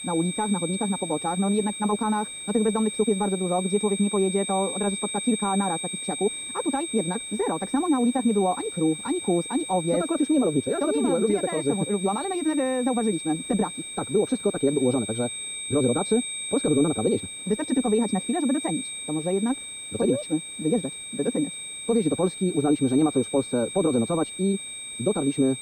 na ulicach, na chodnikach, na poboczach. No jednak na Bałkanach no tych bezdomnych psów jest bardzo dużo. Gdzie człowiek nie pojedzie, to od razu spotka kilka naraz takich psiaków. A tutaj jednak zero. Tak samo na ulicach nie było ani krów, ani kus, ani owiec. No to akurat już mnie malowni ja to akurat mniej, lubiłem, lubiłem te ja kozy. też to lubiłam, ale no jednak e, zauważyliśmy te braki. Tak, było wszystko takie, jakby ułożone. Także drodzy rodacy, Polska wygląda naprawdę nieźle. Wystarczy tylko wyjechać na chwilę, żeby docenić. To może jednak Docenimy. powinniśmy wyjeżdżać, by doceniać. Powieźć do Polski, uznaliśmy, że nie ma co już w Polsce po drodze nocować, i dotarliśmy